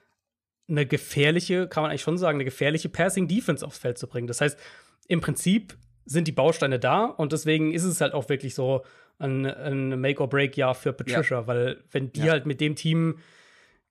eine gefährliche, kann man eigentlich schon sagen, eine gefährliche Passing Defense aufs Feld zu bringen. Das heißt, im Prinzip sind die Bausteine da. Und deswegen ist es halt auch wirklich so ein, ein Make-or-Break-Jahr für Patricia. Ja. Weil wenn die ja. halt mit dem Team,